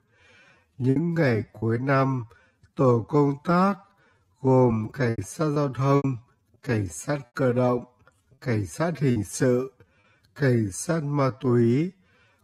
Những ngày cuối năm, tổ công tác gồm cảnh sát giao thông, cảnh sát cơ động, cảnh sát hình sự, cảnh sát ma túy